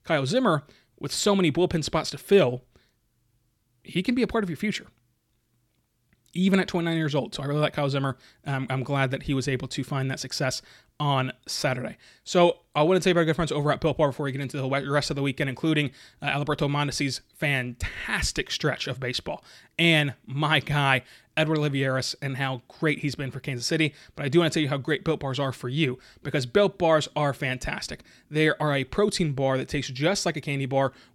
Kyle Zimmer with so many bullpen spots to fill, he can be a part of your future. Even at 29 years old. So I really like Kyle Zimmer. Um, I'm glad that he was able to find that success on Saturday. So I want to take you good friends over at Billboard before we get into the rest of the weekend, including uh, Alberto Mondesi's fantastic stretch of baseball and my guy. Edward Olivieres and how great he's been for Kansas City. But I do want to tell you how great built bars are for you because built bars are fantastic. They are a protein bar that tastes just like a candy bar